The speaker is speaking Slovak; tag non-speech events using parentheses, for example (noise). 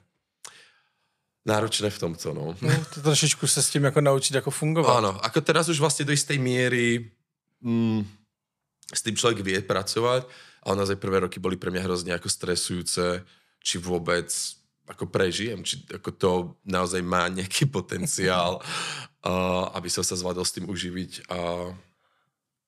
náročné v tomto, no. no to trošičku sa s tým naučiť, ako fungovať. No, áno, ako teraz už vlastne do istej miery s tým človek vie pracovať ale naozaj prvé roky boli pre mňa hrozne ako stresujúce, či vôbec ako prežijem, či ako to naozaj má nejaký potenciál (laughs) aby som sa zvládol s tým uživiť a